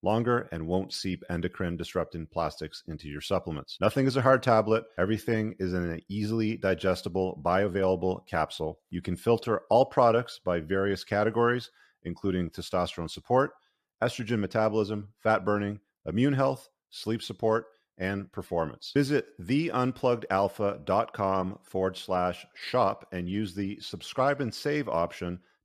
longer, and won't seep endocrine disrupting plastics into your supplements. Nothing is a hard tablet, everything is in an easily digestible, bioavailable capsule. You can filter all products by various categories, including testosterone support, estrogen metabolism, fat burning. Immune health, sleep support, and performance. Visit theunpluggedalpha.com forward slash shop and use the subscribe and save option